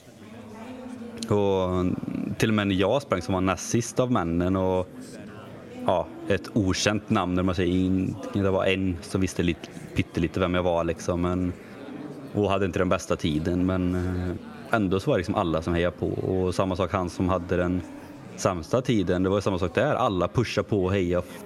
Till och med när jag sprang som var näst sista av männen och ja, ett okänt namn, när man säger. Det var en som visste lite lite vem jag var liksom men, och hade inte den bästa tiden. men Ändå så var det liksom alla som hejade på och samma sak han som hade den samsta tiden. Det var ju samma sak där. Alla pushar på och hejar